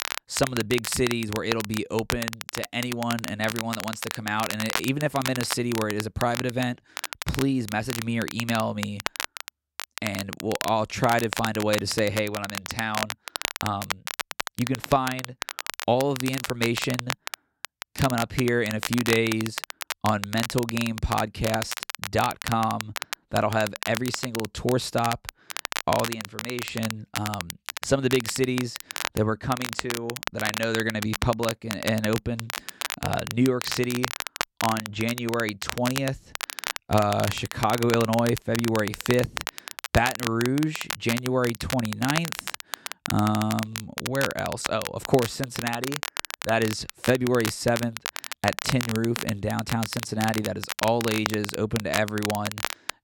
some of the big cities where it'll be open to anyone and everyone that wants to come out. And it, even if I'm in a city where it is a private event, please message me or email me and we'll i'll try to find a way to say hey when i'm in town um, you can find all of the information coming up here in a few days on mentalgamepodcast.com that'll have every single tour stop all the information um, some of the big cities that we're coming to that i know they're going to be public and, and open uh, new york city on january 20th uh, Chicago, Illinois, February 5th. Baton Rouge, January 29th. Um, where else? Oh, of course, Cincinnati. That is February 7th at Tin Roof in downtown Cincinnati. That is all ages, open to everyone.